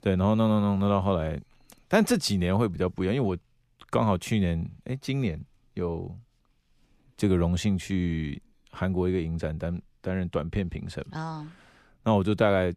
。对，然后弄弄弄弄到后来，但这几年会比较不一样，因为我刚好去年哎、欸，今年有这个荣幸去韩国一个影展担担任短片评审那我就大概